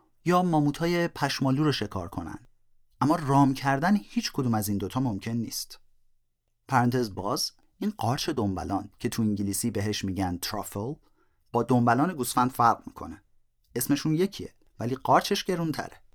یا ماموتای پشمالو رو شکار کنن اما رام کردن هیچ کدوم از این دوتا ممکن نیست پرانتز باز این قارچ دنبلان که تو انگلیسی بهش میگن ترافل با دنبلان گوسفند فرق میکنه اسمشون یکیه ولی قارچش گرون تره